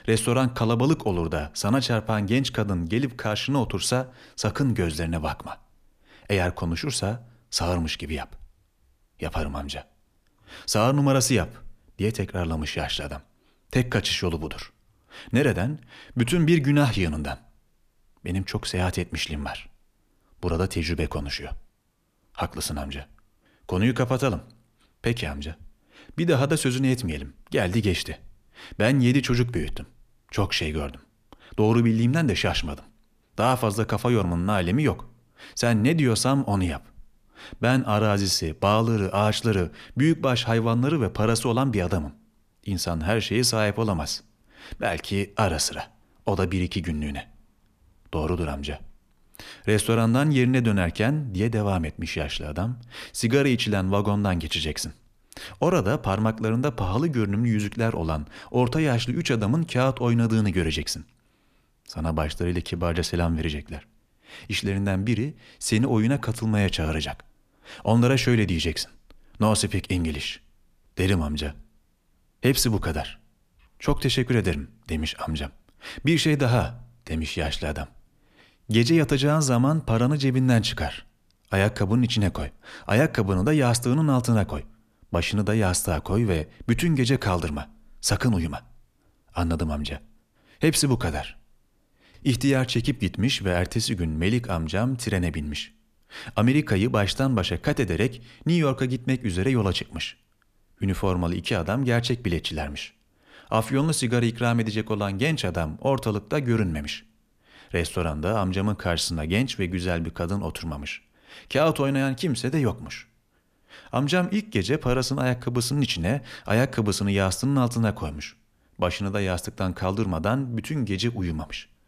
Restoran kalabalık olur da sana çarpan genç kadın gelip karşına otursa sakın gözlerine bakma. Eğer konuşursa sağırmış gibi yap. Yaparım amca. Sağ numarası yap diye tekrarlamış yaşlı adam. Tek kaçış yolu budur. Nereden? Bütün bir günah yığınından. Benim çok seyahat etmişliğim var. Burada tecrübe konuşuyor. Haklısın amca. Konuyu kapatalım. Peki amca. Bir daha da sözünü etmeyelim. Geldi geçti. Ben yedi çocuk büyüttüm. Çok şey gördüm. Doğru bildiğimden de şaşmadım. Daha fazla kafa yormanın alemi yok. Sen ne diyorsam onu yap. Ben arazisi, bağları, ağaçları, büyükbaş hayvanları ve parası olan bir adamım. İnsan her şeye sahip olamaz. Belki ara sıra. O da bir iki günlüğüne. Doğrudur amca. Restorandan yerine dönerken diye devam etmiş yaşlı adam. Sigara içilen vagondan geçeceksin. Orada parmaklarında pahalı görünümlü yüzükler olan orta yaşlı üç adamın kağıt oynadığını göreceksin. Sana başlarıyla kibarca selam verecekler. İşlerinden biri seni oyuna katılmaya çağıracak. Onlara şöyle diyeceksin. No speak English. Derim amca. Hepsi bu kadar. Çok teşekkür ederim demiş amcam. Bir şey daha demiş yaşlı adam. Gece yatacağın zaman paranı cebinden çıkar. Ayakkabının içine koy. Ayakkabını da yastığının altına koy. Başını da yastığa koy ve bütün gece kaldırma. Sakın uyuma. Anladım amca. Hepsi bu kadar. İhtiyar çekip gitmiş ve ertesi gün Melik amcam trene binmiş. Amerika'yı baştan başa kat ederek New York'a gitmek üzere yola çıkmış. Üniformalı iki adam gerçek biletçilermiş. Afyonlu sigara ikram edecek olan genç adam ortalıkta görünmemiş. Restoranda amcamın karşısında genç ve güzel bir kadın oturmamış. Kağıt oynayan kimse de yokmuş. Amcam ilk gece parasını ayakkabısının içine, ayakkabısını yastığının altına koymuş. Başını da yastıktan kaldırmadan bütün gece uyumamış.